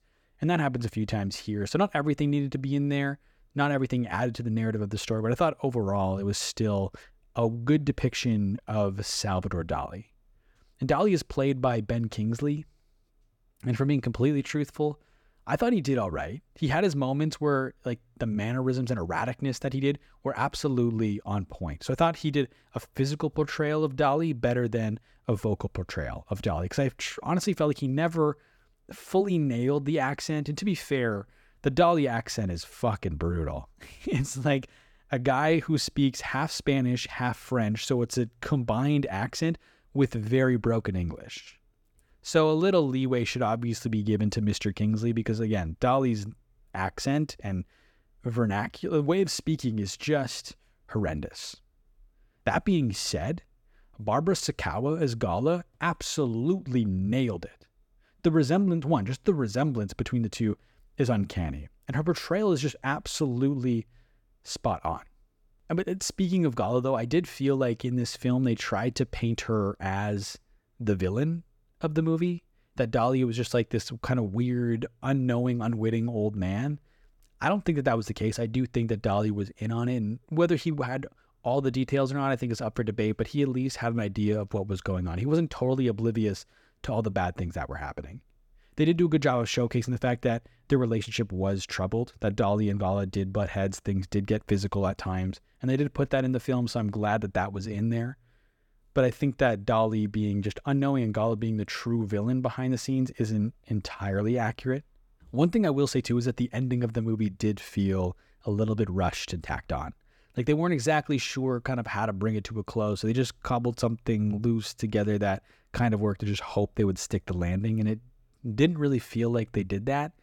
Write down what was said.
And that happens a few times here. So, not everything needed to be in there, not everything added to the narrative of the story. But I thought overall, it was still a good depiction of Salvador Dali. And Dali is played by Ben Kingsley. And for being completely truthful, I thought he did all right. He had his moments where, like, the mannerisms and erraticness that he did were absolutely on point. So I thought he did a physical portrayal of Dolly better than a vocal portrayal of Dolly. Because I tr- honestly felt like he never fully nailed the accent. And to be fair, the Dolly accent is fucking brutal. It's like a guy who speaks half Spanish, half French. So it's a combined accent with very broken English. So a little leeway should obviously be given to Mr. Kingsley because again, Dolly's accent and vernacular way of speaking is just horrendous. That being said, Barbara Sakawa as Gala absolutely nailed it. The resemblance, one, just the resemblance between the two is uncanny. And her portrayal is just absolutely spot on. But I mean, speaking of Gala though, I did feel like in this film they tried to paint her as the villain. Of the movie, that Dolly was just like this kind of weird, unknowing, unwitting old man. I don't think that that was the case. I do think that Dolly was in on it. And whether he had all the details or not, I think is up for debate, but he at least had an idea of what was going on. He wasn't totally oblivious to all the bad things that were happening. They did do a good job of showcasing the fact that their relationship was troubled, that Dolly and Vala did butt heads, things did get physical at times, and they did put that in the film. So I'm glad that that was in there. But I think that Dolly being just unknowing and Gala being the true villain behind the scenes isn't entirely accurate. One thing I will say too is that the ending of the movie did feel a little bit rushed and tacked on. Like they weren't exactly sure kind of how to bring it to a close. So they just cobbled something loose together that kind of worked to just hope they would stick the landing. And it didn't really feel like they did that.